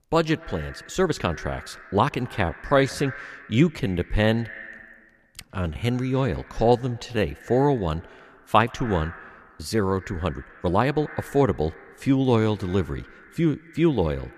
budget plans service contracts lock and cap pricing you can depend on henry oil call them today 401-521-0200 reliable affordable fuel oil delivery fuel fuel oil